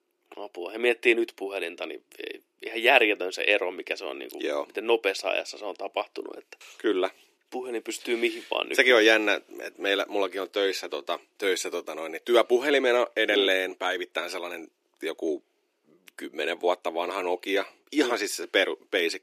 Okay. Apua. He miettii nyt puhelinta, niin ihan järjetön se ero, mikä se on, niin kuin, miten nopeassa ajassa se on tapahtunut. Että. Kyllä puhelin pystyy mihin vaan nykyään. Sekin on jännä, että meillä, mullakin on töissä, tota, töissä tota, noin, niin työpuhelimena edelleen mm. päivittäin sellainen joku kymmenen vuotta vanha Nokia. Ihan mm. siis se per,